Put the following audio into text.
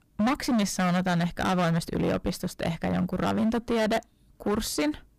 maksimissaan otan ehkä avoimesta yliopistosta ehkä jonkun ravintotiedekurssin